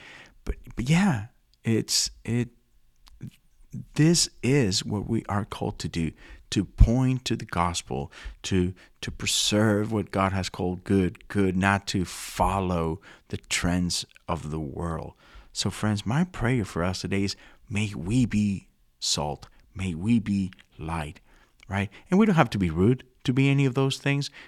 but, but yeah, it's, it, this is what we are called to do to point to the gospel, to, to preserve what God has called good, good, not to follow the trends of the world. So, friends, my prayer for us today is may we be salt, may we be light right and we don't have to be rude to be any of those things